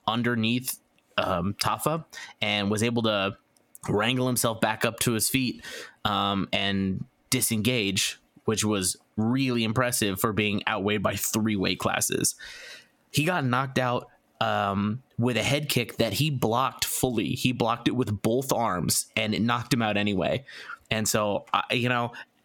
underneath um Tafa and was able to wrangle himself back up to his feet um and disengage, which was really impressive for being outweighed by three weight classes. He got knocked out um with a head kick that he blocked fully. He blocked it with both arms and it knocked him out anyway. And so you know